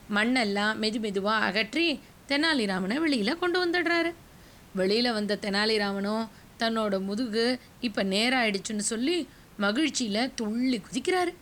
மண்ணெல்லாம் மெது மெதுவாக அகற்றி தெனாலிராமனை வெளியில் கொண்டு வந்துடுறாரு வெளியில் வந்த தெனாலிராமனும் தன்னோட முதுகு இப்போ நேரம் ஆயிடுச்சுன்னு சொல்லி மகிழ்ச்சியில் துள்ளி குதிக்கிறாரு